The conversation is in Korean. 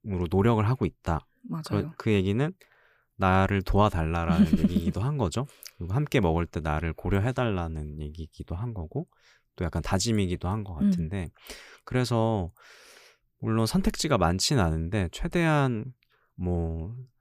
노력을 하고 있다. 맞아요. 그 얘기는 나를 도와달라는 얘기이기도 한 거죠. 그리고 함께 먹을 때 나를 고려해달라는 얘기이기도 한 거고 또 약간 다짐이기도 한것 같은데 음. 그래서 물론 선택지가 많지는 않은데 최대한 뭐